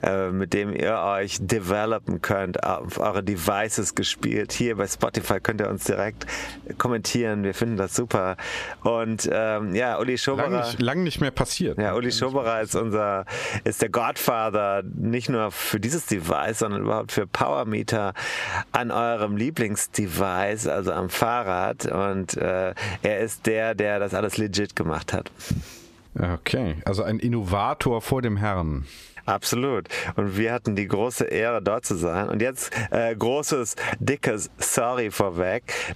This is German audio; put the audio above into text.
mit dem ihr euch developen könnt auf eure Devices gespielt. Hier bei Spotify könnt ihr uns direkt kommentieren. Wir finden das super. Und ähm, ja, Uli Schoberer, lang nicht, lang nicht mehr passiert. Lang ja, Uli Schoberer ist unser ist der Godfather nicht nur für dieses Device, sondern überhaupt für Powermeter an eurem Lieblingsdevice, also am Fahrrad, und äh, er ist der, der das alles legit gemacht hat. Okay, also ein Innovator vor dem Herrn. Absolut. Und wir hatten die große Ehre, dort zu sein. Und jetzt äh, großes, dickes Sorry vorweg.